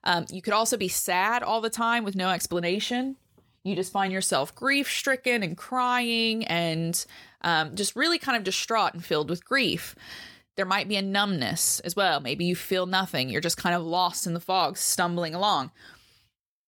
you could also be sad all the time with no explanation. You just find yourself grief stricken and crying, and um, just really kind of distraught and filled with grief. There might be a numbness as well. Maybe you feel nothing. You're just kind of lost in the fog, stumbling along.